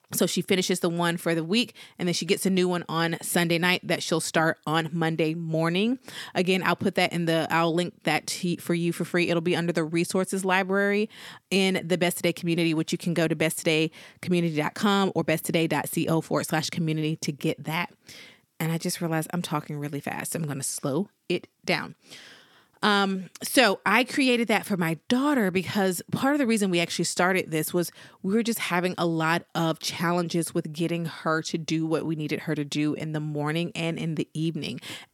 So she finishes the one for the week and then she gets a new one on Sunday night that she'll start on Monday morning. Again, I'll put that in the I'll link that to, for you for free. It'll be under the resources library in the Best Today community, which you can go to besttodaycommunity.com or besttoday.co forward slash community to get that. And I just realized I'm talking really fast. So I'm going to slow it down. Um so I created that for my daughter because part of the reason we actually started this was we were just having a lot of challenges with getting her to do what we needed her to do in the morning and in the evening